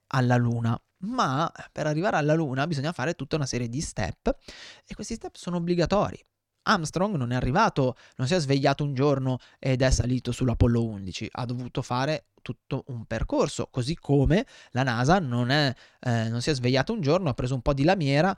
alla luna, ma per arrivare alla luna bisogna fare tutta una serie di step e questi step sono obbligatori. Armstrong non è arrivato, non si è svegliato un giorno ed è salito sull'Apollo 11, ha dovuto fare tutto un percorso, così come la NASA non, è, eh, non si è svegliata un giorno, ha preso un po' di lamiera,